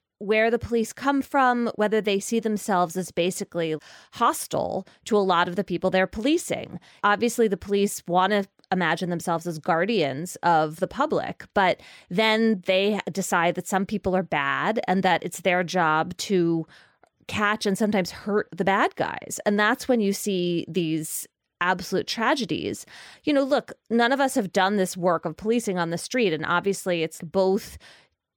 where the police come from, whether they see themselves as basically hostile to a lot of the people they're policing. Obviously, the police want to. Imagine themselves as guardians of the public. But then they decide that some people are bad and that it's their job to catch and sometimes hurt the bad guys. And that's when you see these absolute tragedies. You know, look, none of us have done this work of policing on the street. And obviously, it's both